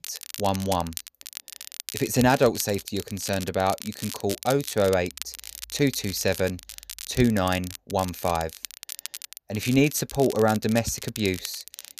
If it's an adult safety you're concerned about, you can call 0208 227 2915. And if you need support around domestic abuse,